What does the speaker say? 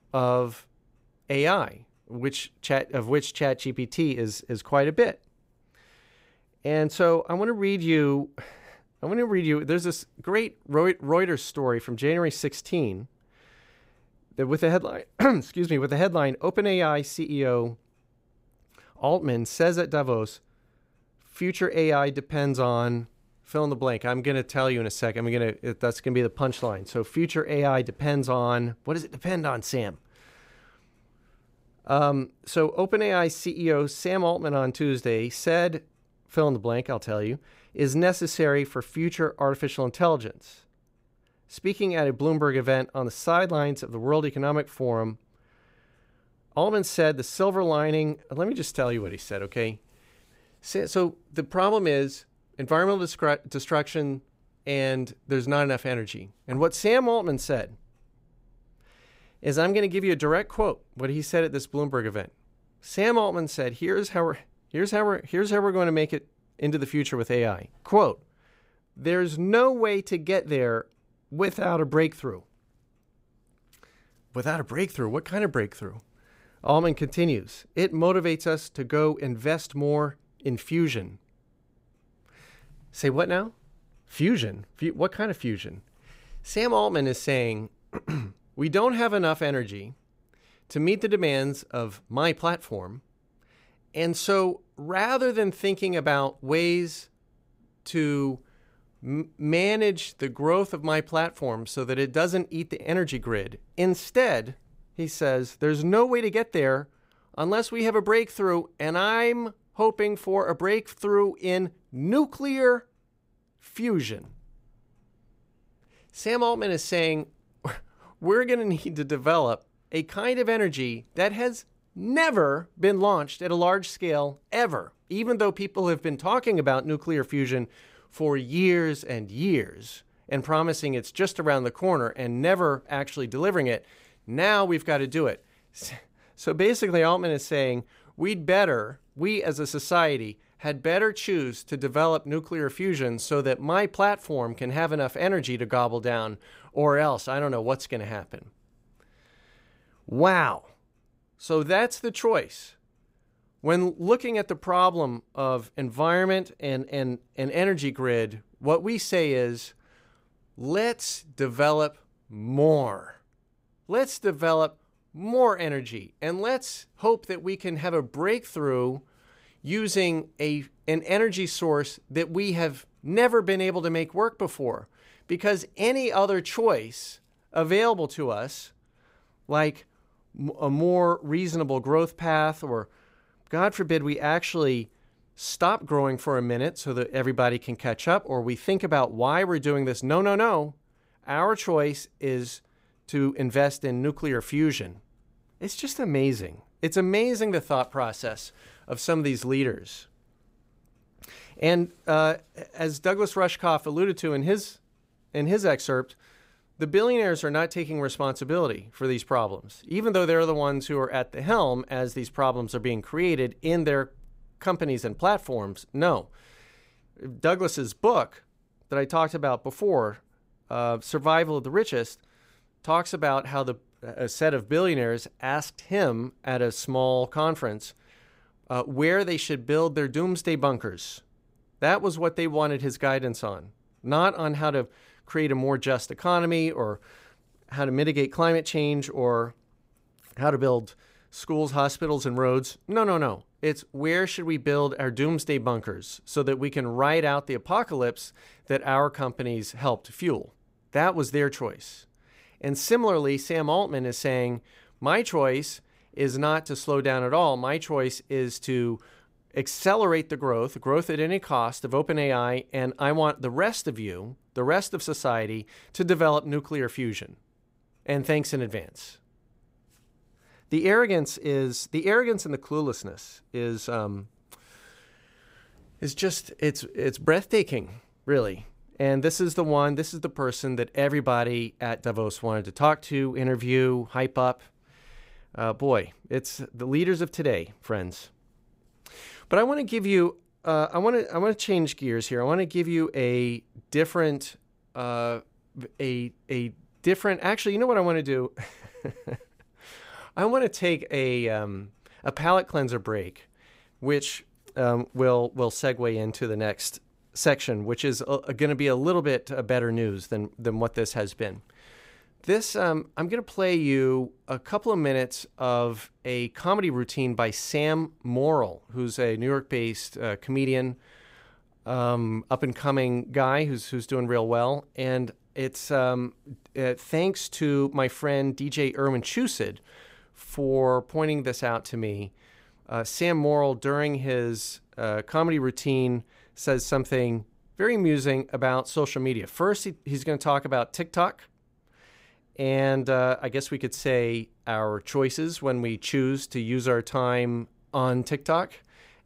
of ai which chat of which chat gpt is is quite a bit and so i want to read you i want to read you there's this great reuters story from january 16 that with a headline excuse me with a headline open AI ceo altman says at davos future ai depends on Fill in the blank. I'm going to tell you in a second. I'm going to. That's going to be the punchline. So future AI depends on what does it depend on, Sam? Um, so OpenAI CEO Sam Altman on Tuesday said, "Fill in the blank." I'll tell you is necessary for future artificial intelligence. Speaking at a Bloomberg event on the sidelines of the World Economic Forum, Altman said the silver lining. Let me just tell you what he said. Okay. So the problem is environmental destruction and there's not enough energy and what sam altman said is i'm going to give you a direct quote what he said at this bloomberg event sam altman said here's how we're, here's how we're, here's how we're going to make it into the future with ai quote there's no way to get there without a breakthrough without a breakthrough what kind of breakthrough altman continues it motivates us to go invest more in fusion Say what now? Fusion. F- what kind of fusion? Sam Altman is saying we don't have enough energy to meet the demands of my platform. And so rather than thinking about ways to m- manage the growth of my platform so that it doesn't eat the energy grid, instead, he says there's no way to get there unless we have a breakthrough. And I'm hoping for a breakthrough in. Nuclear fusion. Sam Altman is saying we're going to need to develop a kind of energy that has never been launched at a large scale ever. Even though people have been talking about nuclear fusion for years and years and promising it's just around the corner and never actually delivering it, now we've got to do it. So basically, Altman is saying we'd better, we as a society, had better choose to develop nuclear fusion so that my platform can have enough energy to gobble down, or else I don't know what's going to happen. Wow. So that's the choice. When looking at the problem of environment and, and, and energy grid, what we say is let's develop more. Let's develop more energy, and let's hope that we can have a breakthrough using a an energy source that we have never been able to make work before because any other choice available to us like a more reasonable growth path or god forbid we actually stop growing for a minute so that everybody can catch up or we think about why we're doing this no no no our choice is to invest in nuclear fusion it's just amazing it's amazing the thought process of some of these leaders. And uh, as Douglas Rushkoff alluded to in his, in his excerpt, the billionaires are not taking responsibility for these problems, even though they're the ones who are at the helm as these problems are being created in their companies and platforms. No. Douglas's book that I talked about before, uh, Survival of the Richest, talks about how the, a set of billionaires asked him at a small conference. Uh, where they should build their doomsday bunkers. That was what they wanted his guidance on, not on how to create a more just economy or how to mitigate climate change or how to build schools, hospitals, and roads. No, no, no. It's where should we build our doomsday bunkers so that we can ride out the apocalypse that our companies helped fuel. That was their choice. And similarly, Sam Altman is saying, my choice is not to slow down at all my choice is to accelerate the growth growth at any cost of open ai and i want the rest of you the rest of society to develop nuclear fusion and thanks in advance the arrogance is the arrogance and the cluelessness is, um, is just it's it's breathtaking really and this is the one this is the person that everybody at davos wanted to talk to interview hype up uh boy it's the leaders of today friends but i want to give you uh, i want to i want to change gears here i want to give you a different uh, a a different actually you know what i want to do i want to take a um a palate cleanser break which um, will will segue into the next section which is uh, going to be a little bit uh, better news than than what this has been this um, i'm going to play you a couple of minutes of a comedy routine by sam morrill who's a new york-based uh, comedian um, up-and-coming guy who's, who's doing real well and it's um, uh, thanks to my friend dj erwin chusid for pointing this out to me uh, sam morrill during his uh, comedy routine says something very amusing about social media first he, he's going to talk about tiktok and uh, I guess we could say our choices when we choose to use our time on TikTok.